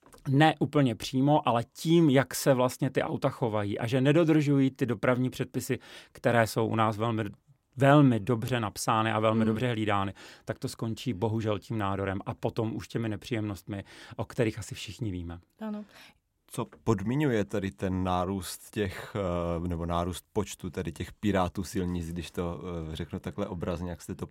ne úplně přímo, ale tím, jak se vlastně ty auta chovají a že nedodržují ty dopravní předpisy, které jsou u nás velmi, velmi dobře napsány a velmi mm. dobře hlídány, tak to skončí bohužel tím nádorem a potom už těmi nepříjemnostmi, o kterých asi všichni víme. Co podmiňuje tady ten nárůst těch, nebo nárůst počtu tady těch pirátů silnic, když to řeknu takhle obrazně, jak jste to